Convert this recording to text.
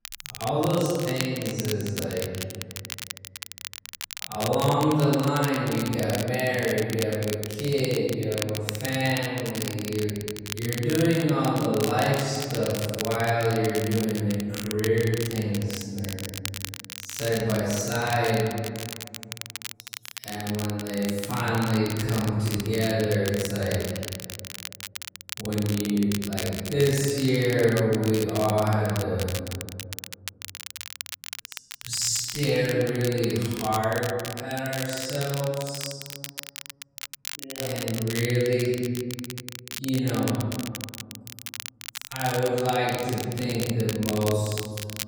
all those things is like along the line. You got married, you have a kid, you have a family. You're you're doing all the life stuff while you're doing the career things. And they're side by side, and when they finally come together, it's like when you like this year we all had to stare really hard at ourselves yeah. and really, you know. I would like to think that most,